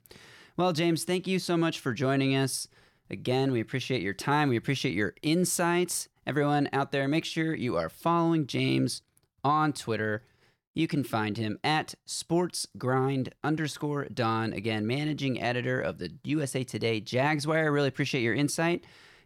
Well, James, thank you so much for joining us. Again, we appreciate your time. We appreciate your insights. Everyone out there, make sure you are following James on Twitter. You can find him at sportsgrind underscore Don. Again, managing editor of the USA Today Jagswire. Really appreciate your insight.